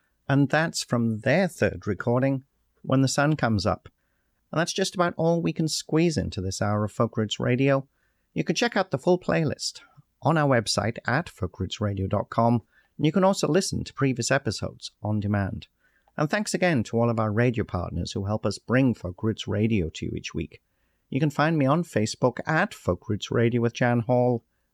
And that's from their third recording, When the Sun Comes Up. That's just about all we can squeeze into this hour of Folk Roots Radio. You can check out the full playlist on our website at folkrootsradio.com, and you can also listen to previous episodes on demand. And thanks again to all of our radio partners who help us bring Folk Roots Radio to you each week. You can find me on Facebook at Folk Roots Radio with Jan Hall,